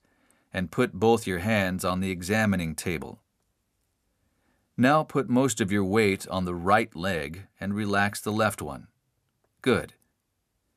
and put both your hands on the examining table. Now, put most of your weight on the right leg and relax the left one. Good.